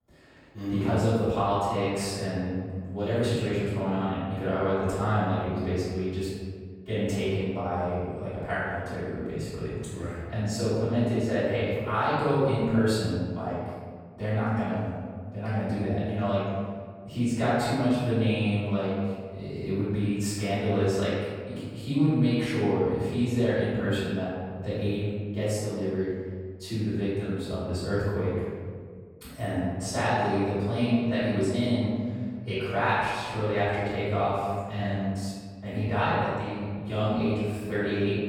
because of the politics and whatever situation was going on in Nicaragua at the time like it was basically just getting taken by like a paramilitary group basically right and so Clemente said hey if i go in person like they're not going to they're not going to do that you know like he's got too much of a name like it would be scandalous like he would make sure if he's there in person that the aid gets delivered to the victims of this earthquake and sadly the plane that he was in it crashed shortly after takeoff and and he died at the young age of 38